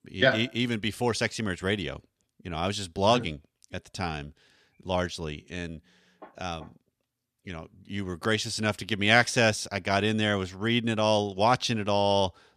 yeah. e- even before Sexy Marriage Radio. You know, I was just blogging sure. at the time largely and um, you know you were gracious enough to give me access i got in there i was reading it all watching it all